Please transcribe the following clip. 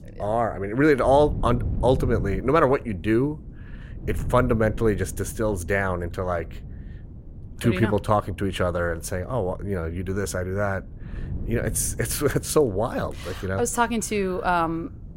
yeah. are. I mean, really, it all ultimately, no matter what you do, it fundamentally just distills down into like what two people know? talking to each other and saying, "Oh, well, you know, you do this, I do that." You know, it's, it's, it's so wild. Like, you know, I was talking to um,